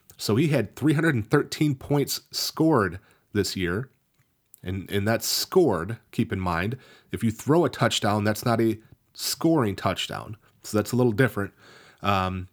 so he had 313 points scored this year. and, and that's scored. keep in mind, if you throw a touchdown, that's not a scoring touchdown. so that's a little different. Um,